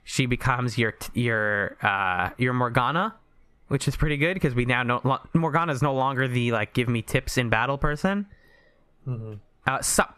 she becomes your your uh, your Morgana, which is pretty good because we now know lo- Morgana is no longer the like give me tips in battle person. Mm-hmm. Uh, sup-